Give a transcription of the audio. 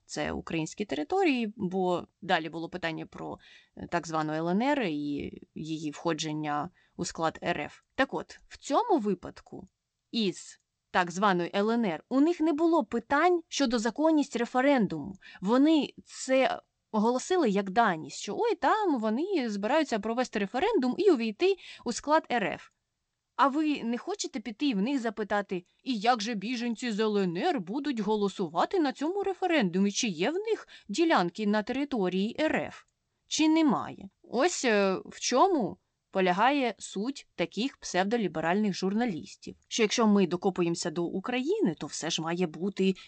це українські території, бо далі було питання про так звану ЛНР і її входження у склад РФ. Так от, в цьому випадку, із так званої ЛНР, у них не було питань щодо законність референдуму. Вони це. Оголосили як дані, що ой там вони збираються провести референдум і увійти у склад РФ. А ви не хочете піти в них запитати, і як же біженці з ЛНР будуть голосувати на цьому референдумі? Чи є в них ділянки на території РФ, чи немає? Ось в чому. Полягає суть таких псевдоліберальних журналістів. Що якщо ми докопуємося до України, то все ж має бути